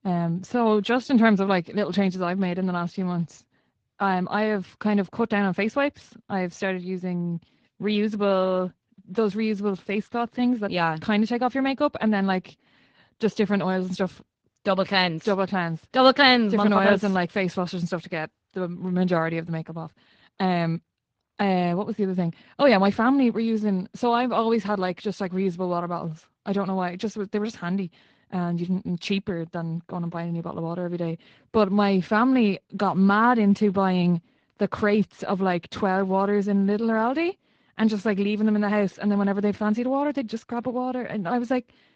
Um. So just in terms of like little changes I've made in the last few months, um, I have kind of cut down on face wipes. I've started using reusable those reusable face cloth things that yeah. kind of take off your makeup and then like just different oils and stuff. Double cleanse. Double cleanse. Double cleanse. Different oils and like face washers and stuff to get. The majority of the makeup off. Um, uh, what was the other thing? Oh yeah, my family were using. So I've always had like just like reusable water bottles. I don't know why. It just they were just handy, and you didn't, and cheaper than going and buying a new bottle of water every day. But my family got mad into buying the crates of like twelve waters in Little or and just like leaving them in the house, and then whenever they fancied water, they'd just grab a water. And I was like,